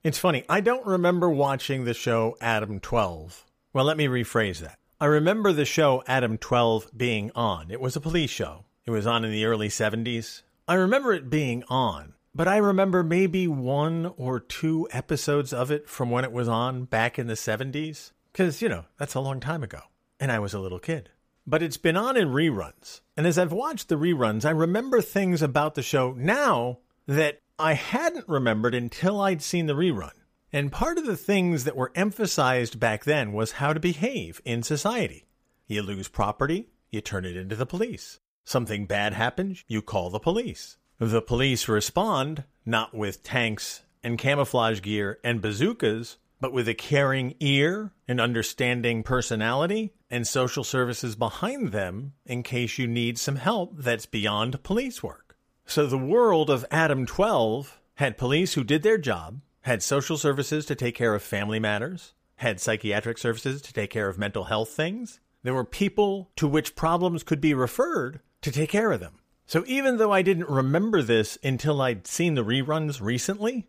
It's funny, I don't remember watching the show Adam 12. Well, let me rephrase that. I remember the show Adam 12 being on. It was a police show, it was on in the early 70s. I remember it being on. But I remember maybe one or two episodes of it from when it was on back in the 70s. Because, you know, that's a long time ago. And I was a little kid. But it's been on in reruns. And as I've watched the reruns, I remember things about the show now that I hadn't remembered until I'd seen the rerun. And part of the things that were emphasized back then was how to behave in society. You lose property, you turn it into the police. Something bad happens, you call the police. The police respond not with tanks and camouflage gear and bazookas, but with a caring ear and understanding personality and social services behind them in case you need some help that's beyond police work. So, the world of Adam 12 had police who did their job, had social services to take care of family matters, had psychiatric services to take care of mental health things. There were people to which problems could be referred to take care of them. So, even though I didn't remember this until I'd seen the reruns recently,